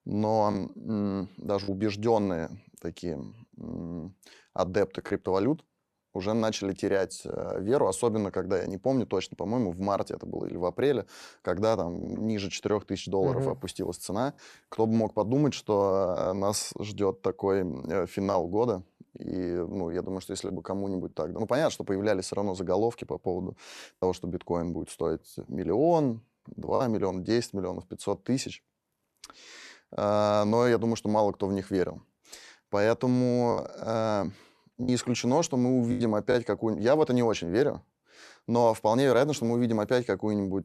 но м- даже убежденные такие м- адепты криптовалют уже начали терять э, веру, особенно когда я не помню точно, по-моему, в марте это было или в апреле, когда там ниже тысяч долларов mm-hmm. опустилась цена, кто бы мог подумать, что нас ждет такой э, финал года. И, ну, я думаю, что если бы кому-нибудь так, ну, понятно, что появлялись все равно заголовки по поводу того, что биткоин будет стоить миллион, два миллиона, десять миллионов, пятьсот тысяч, но я думаю, что мало кто в них верил. Поэтому не исключено, что мы увидим опять какую-нибудь, я в это не очень верю, но вполне вероятно, что мы увидим опять